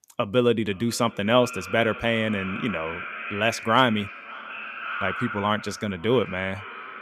ability to do something else that's better paying and you know less grimy like people aren't just gonna do it man yeah.